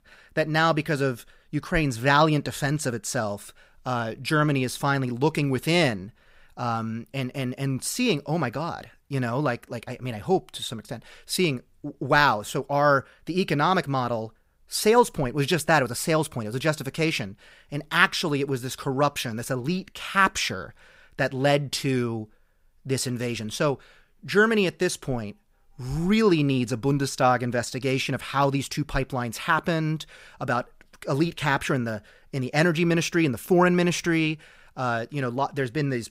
that now because of Ukraine's valiant defense of itself, uh, Germany is finally looking within um, and and and seeing. Oh my God, you know, like like I, I mean, I hope to some extent seeing. Wow, so are the economic model. Sales point was just that it was a sales point. It was a justification, and actually, it was this corruption, this elite capture, that led to this invasion. So, Germany at this point really needs a Bundestag investigation of how these two pipelines happened, about elite capture in the in the energy ministry in the foreign ministry. Uh, you know, lot, there's been